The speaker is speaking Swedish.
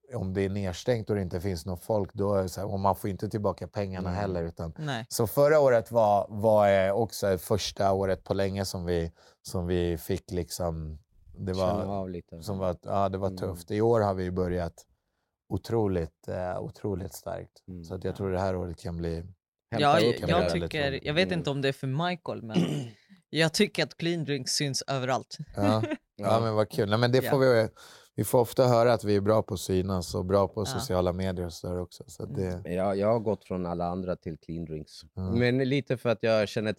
om det är nedstängt och det inte finns någon folk då så här, och man får inte tillbaka pengarna mm. heller. Utan, så förra året var, var också första året på länge som vi, som vi fick... Liksom, det var som var, Ja, det var mm. tufft. I år har vi börjat otroligt, eh, otroligt starkt. Mm. Så att jag tror det här året kan bli, jag, kan jag, bli jag, tycker, jag vet mm. inte om det är för Michael men jag tycker att clean drinks syns överallt. Ja. ja men vad kul. Nej, men det får yeah. vi, vi får ofta höra att vi är bra på synas och bra på ja. sociala medier och sådär också. Så att det... mm. jag, jag har gått från alla andra till Clean Drinks. Mm. Men lite för att jag känner